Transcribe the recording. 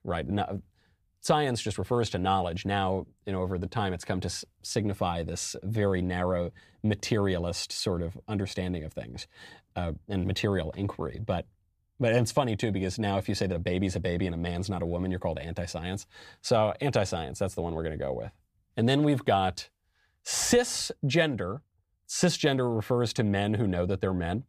right? No, Science just refers to knowledge. Now, you know, over the time, it's come to s- signify this very narrow materialist sort of understanding of things, uh, and material inquiry. But, but it's funny too because now, if you say that a baby's a baby and a man's not a woman, you're called anti-science. So, anti-science—that's the one we're going to go with. And then we've got cisgender. Cisgender refers to men who know that they're men